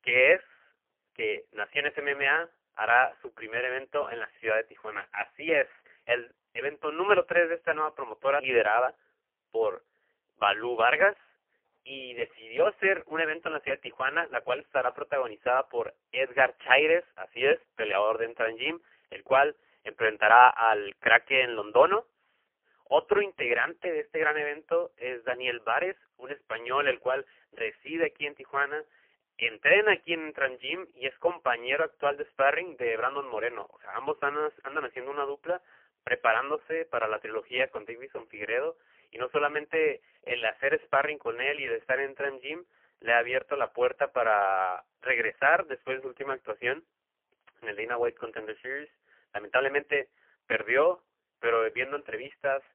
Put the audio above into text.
que es que Naciones MMA hará su primer evento en la ciudad de Tijuana. Así es, el evento número 3 de esta nueva promotora, liderada por Balú Vargas. Y decidió hacer un evento en la ciudad de Tijuana, la cual estará protagonizada por Edgar Chaires, así es, peleador de Entran Gym, el cual enfrentará al craque en Londono. Otro integrante de este gran evento es Daniel Vares, un español el cual reside aquí en Tijuana, entrena aquí en Entran Gym y es compañero actual de sparring de Brandon Moreno. O sea, ambos andan haciendo una dupla, preparándose para la trilogía con Davison Figueredo. Y no solamente el hacer sparring con él y el estar en Tram Gym le ha abierto la puerta para regresar después de su última actuación en el Dana White Contender Series. Lamentablemente perdió, pero viendo entrevistas,